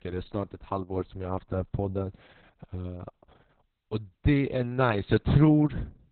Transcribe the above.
Det är snart ett halvår som jag har haft den här podden. Uh, och det är nice! Jag tror...